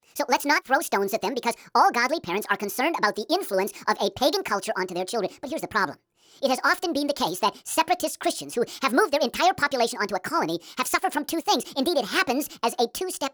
So let's not throw stones at them because all godly parents are concerned about the influence of a pagan culture onto their children. But here's the problem it has often been the case that separatist Christians who have moved their entire population onto a colony have suffered from two things. Indeed, it happens as a two step